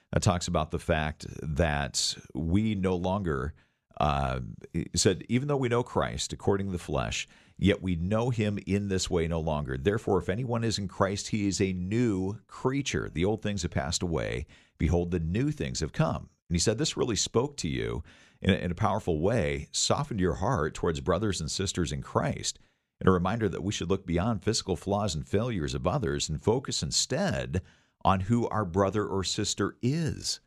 that talks about the fact that we no longer uh, said, even though we know Christ according to the flesh. Yet we know him in this way no longer. Therefore, if anyone is in Christ, he is a new creature. The old things have passed away. Behold, the new things have come. And he said, This really spoke to you in a, in a powerful way, softened your heart towards brothers and sisters in Christ. And a reminder that we should look beyond physical flaws and failures of others and focus instead on who our brother or sister is